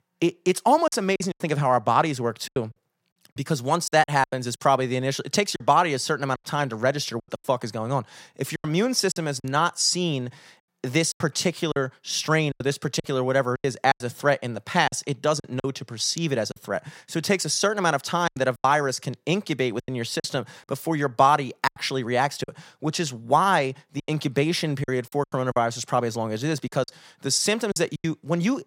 it, it's almost amazing to think of how our bodies work too, because once that happens, is probably the initial it takes your body a certain amount of time to register what the fuck is going on. If your immune system has not seen This particular strain or this particular whatever it is as a threat in the past, it doesn't know to perceive it as a threat. So it takes a certain amount of time that a virus can incubate within your system before your body actually reacts to it, which is why the incubation period for coronavirus is probably as long as it is because the symptoms that you, when you